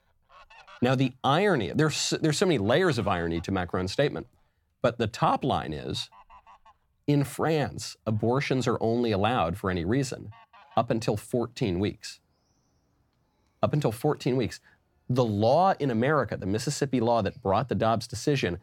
now the irony there's, there's so many layers of irony to macron's statement but the top line is in france abortions are only allowed for any reason up until 14 weeks. Up until 14 weeks. The law in America, the Mississippi law that brought the Dobbs decision